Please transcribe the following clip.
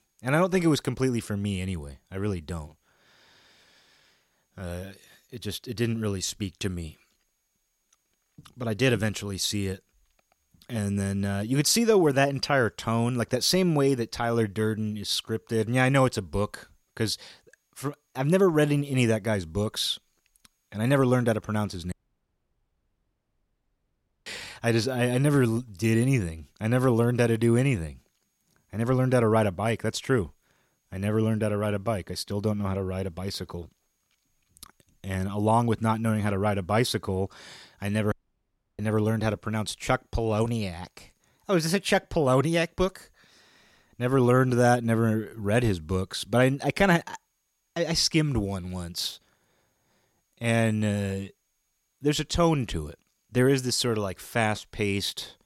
And I don't think it was completely for me anyway. I really don't uh, it just it didn't really speak to me, but I did eventually see it, and then uh, you could see though where that entire tone, like that same way that Tyler Durden is scripted. And Yeah, I know it's a book because I've never read any, any of that guy's books, and I never learned how to pronounce his name I just I, I never did anything. I never learned how to do anything. I never learned how to ride a bike. That's true. I never learned how to ride a bike. I still don't know how to ride a bicycle and along with not knowing how to ride a bicycle i never i never learned how to pronounce chuck poloniak oh is this a chuck poloniak book never learned that never read his books but i, I kind of I, I skimmed one once and uh, there's a tone to it there is this sort of like fast-paced